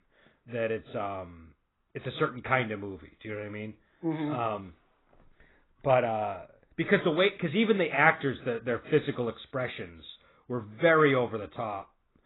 that it's um it's a certain kind of movie, do you know what I mean? Mm-hmm. Um but uh because the way cuz even the actors the, their physical expressions were very over the top.